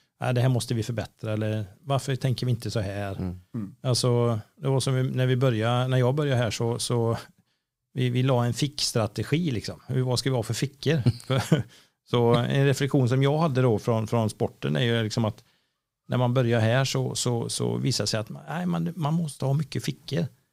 nej, det här måste vi förbättra. Eller varför tänker vi inte så här? Mm. Mm. Alltså det var som vi, när vi börjar När jag började här så. så vi, vi la en fickstrategi. Liksom. Vad ska vi ha för fickor? så en reflektion som jag hade då från, från sporten är ju liksom att. När man börjar här så, så, så visar det sig att man, nej, man, man måste ha mycket fickor.